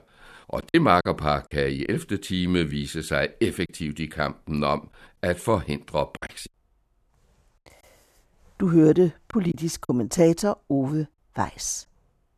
Og det markerpark kan i 11. time vise sig effektivt i kampen om at forhindre Brexit. Du hørte politisk kommentator Ove Weiss.